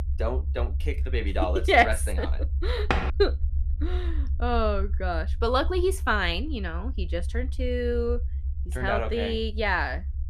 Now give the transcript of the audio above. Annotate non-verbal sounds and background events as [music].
don't don't kick the baby doll that's yes. resting on it. [laughs] oh gosh. But luckily he's fine, you know he just turned two He's turned healthy. Out okay.